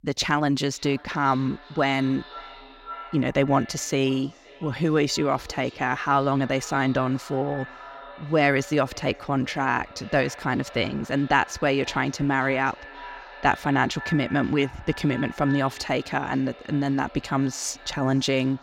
the challenges do come when you know, they want to see, well, who is your off-taker? how long are they signed on for? where is the off-take contract? those kind of things. and that's where you're trying to marry up that financial commitment with the commitment from the off-taker. and, the, and then that becomes challenging,